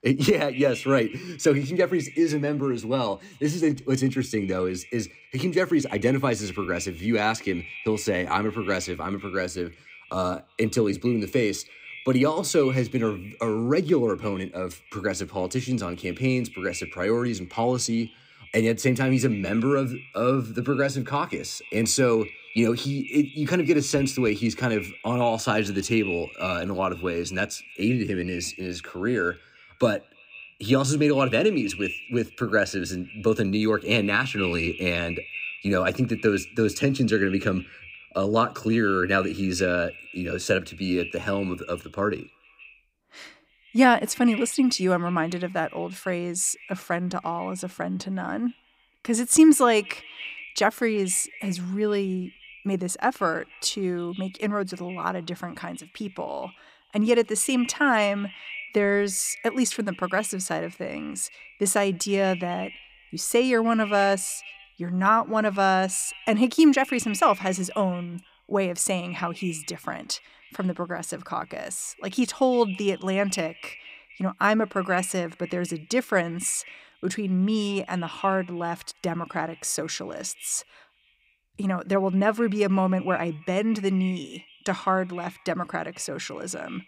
Yeah. Yes. Right. So Hakeem Jeffries is a member as well. This is a, what's interesting, though, is is Hakeem Jeffries identifies as a progressive. If you ask him, he'll say I'm a progressive. I'm a progressive uh, until he's blue in the face. But he also has been a, a regular opponent of progressive politicians on campaigns, progressive priorities and policy, and yet at the same time, he's a member of of the progressive caucus. And so, you know, he it, you kind of get a sense the way he's kind of on all sides of the table uh, in a lot of ways, and that's aided him in his in his career. But he also made a lot of enemies with with progressives in, both in New York and nationally. And you know, I think that those, those tensions are going to become a lot clearer now that he's uh, you know set up to be at the helm of, of the party. Yeah, it's funny. Listening to you, I'm reminded of that old phrase, a friend to all is a friend to none. Because it seems like Jeffrey has really made this effort to make inroads with a lot of different kinds of people. And yet at the same time, there's at least from the progressive side of things this idea that you say you're one of us you're not one of us and hakeem jeffries himself has his own way of saying how he's different from the progressive caucus like he told the atlantic you know i'm a progressive but there's a difference between me and the hard left democratic socialists you know there will never be a moment where i bend the knee to hard left democratic socialism